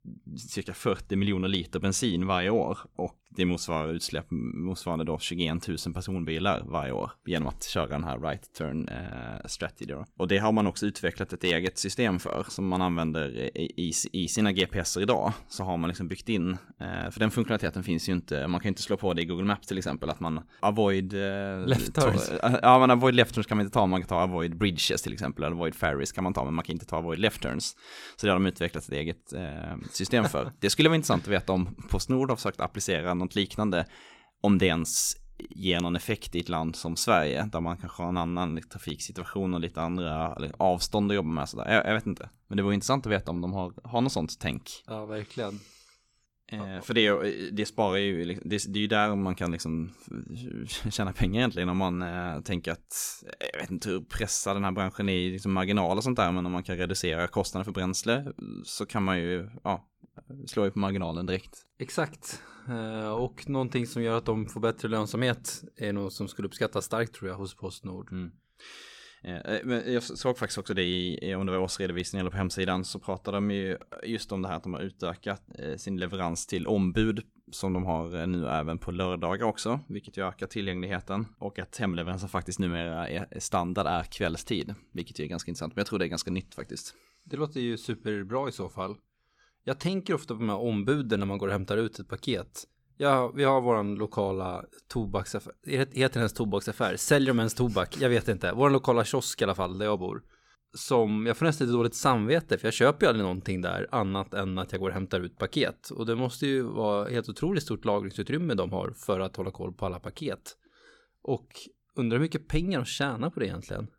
cirka 40 miljoner liter bensin varje år och det motsvarar utsläpp motsvarande då 21 000 personbilar varje år genom att köra den här right turn strategy Och det har man också utvecklat ett eget system för som man använder i sina GPSer idag så har man liksom byggt in för den funktionaliteten finns ju inte. Man kan ju inte slå på det i Google Maps till exempel att man avoid left turns, ja, men avoid left turns kan man inte ta man kan ta avoid bridges till exempel eller avoid ferries kan man ta men man kan inte ta avoid left turns. Så det har de utvecklat ett eget system för. Det skulle vara intressant att veta om PostNord har försökt applicera något liknande, om det ens ger någon effekt i ett land som Sverige, där man kanske har en annan trafiksituation och lite andra eller avstånd att jobba med. Sådär. Jag, jag vet inte, men det vore intressant att veta om de har, har något sånt tänk. Ja, verkligen. För det är det ju det är där man kan liksom tjäna pengar egentligen om man tänker att, jag vet inte pressa den här branschen i liksom marginal och sånt där, men om man kan reducera kostnaderna för bränsle så kan man ju, ja, slå i på marginalen direkt. Exakt, och någonting som gör att de får bättre lönsamhet är något som skulle uppskattas starkt tror jag hos PostNord. Mm. Men jag såg faktiskt också det i, om det årsredovisning eller på hemsidan, så pratade de ju just om det här att de har utökat sin leverans till ombud som de har nu även på lördagar också, vilket ju ökar tillgängligheten och att hemleveransen faktiskt numera är standard är kvällstid, vilket ju är ganska intressant, men jag tror det är ganska nytt faktiskt. Det låter ju superbra i så fall. Jag tänker ofta på de här ombuden när man går och hämtar ut ett paket. Ja, Vi har vår lokala tobaksaffär. Det heter ens tobaksaffär, säljer de ens tobak? Jag vet inte. Vår lokala kiosk i alla fall där jag bor. Som jag får nästan lite dåligt samvete för jag köper ju aldrig någonting där annat än att jag går och hämtar ut paket. Och det måste ju vara ett helt otroligt stort lagringsutrymme de har för att hålla koll på alla paket. Och undrar hur mycket pengar de tjänar på det egentligen